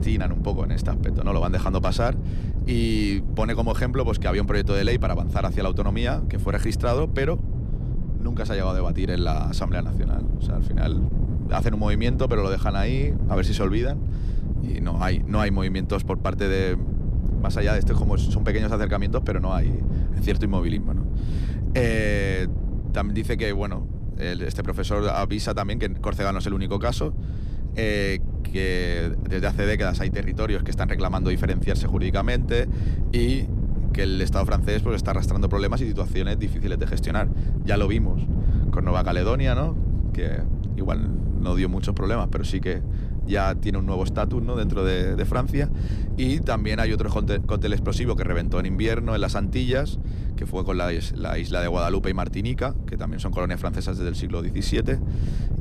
un poco en este aspecto, no lo van dejando pasar. Y pone como ejemplo pues, que había un proyecto de ley para avanzar hacia la autonomía que fue registrado, pero. Nunca se ha llegado a debatir en la Asamblea Nacional. O sea, al final hacen un movimiento, pero lo dejan ahí, a ver si se olvidan. Y no hay, no hay movimientos por parte de. Más allá de esto, como son pequeños acercamientos, pero no hay cierto inmovilismo. ¿no? Eh, también dice que, bueno, el, este profesor avisa también que Córcega no es el único caso, eh, que desde hace décadas hay territorios que están reclamando diferenciarse jurídicamente y que el Estado francés pues, está arrastrando problemas y situaciones difíciles de gestionar. Ya lo vimos con Nueva Caledonia, ¿no? Que igual no dio muchos problemas, pero sí que ya tiene un nuevo estatus ¿no? dentro de, de Francia. Y también hay otro cóctel explosivo que reventó en invierno en las Antillas, que fue con la isla de Guadalupe y Martinica, que también son colonias francesas desde el siglo XVII.